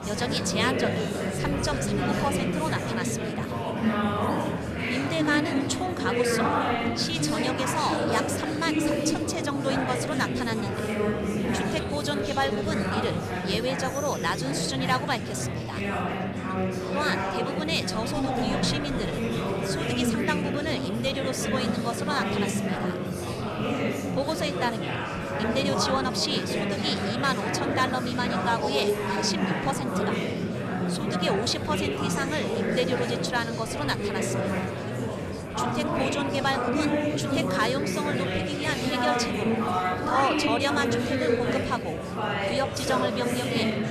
여전히 제한적인 3.39%로 나타났습니다. 임대가능 총 가구수는 시 전역에서 약 33,000채 정도인 것으로 나타났는데 주택보존개발국은 이를 예외적으로 낮은 수준이라고 밝혔습니다. 또한 대부분의 저소득 뉴욕 시민들은 소득이 상당 부분을 임대료로 쓰고 있는 것으로 나타났습니다. 보고서에 따르면 임대료 지원 없이 소득이 2만 5천 달러 미만인 가구의 86%가 소득의 50% 이상을 임대료로 지출하는 것으로 나타났습니다. 주택보존개발국은 주택가용성을 높이기 위한 해결책으로 더 저렴한 주택을 공급하고 구역 지정을 변경해